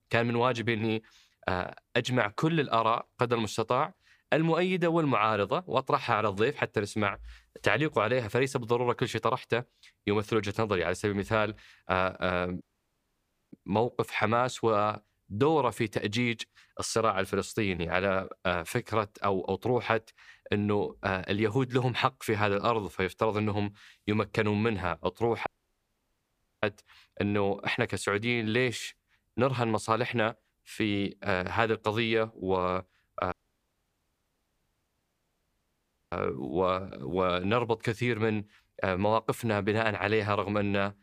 كان من واجبي اني اجمع كل الاراء قدر المستطاع المؤيده والمعارضه واطرحها على الضيف حتى نسمع تعليقه عليها فليس بالضروره كل شيء طرحته يمثل وجهه نظري على سبيل المثال موقف حماس و دورة في تأجيج الصراع الفلسطيني على فكرة أو أطروحة أن اليهود لهم حق في هذا الأرض فيفترض أنهم يمكنون منها أطروحة أنه إحنا كسعوديين ليش نرهن مصالحنا في هذه القضية ونربط كثير من مواقفنا بناء عليها رغم أن